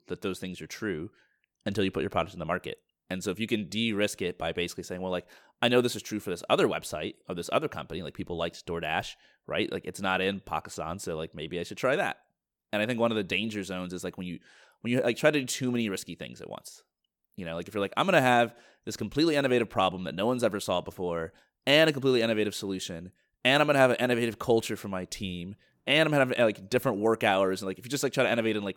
that those things are true until you put your products in the market. And so, if you can de-risk it by basically saying, "Well, like I know this is true for this other website or this other company, like people liked Doordash, right? Like it's not in Pakistan, so like maybe I should try that." And I think one of the danger zones is like when you when you like try to do too many risky things at once. You know, like if you're like, "I'm gonna have this completely innovative problem that no one's ever solved before, and a completely innovative solution, and I'm gonna have an innovative culture for my team, and I'm gonna have like different work hours." And like if you just like try to innovate in